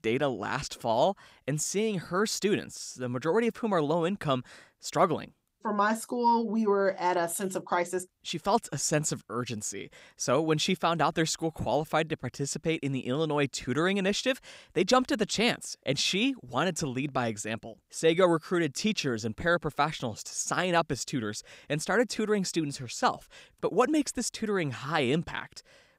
data last fall and seeing her students, the majority of whom are low income, struggling for my school we were at a sense of crisis she felt a sense of urgency so when she found out their school qualified to participate in the Illinois tutoring initiative they jumped at the chance and she wanted to lead by example sego recruited teachers and paraprofessionals to sign up as tutors and started tutoring students herself but what makes this tutoring high impact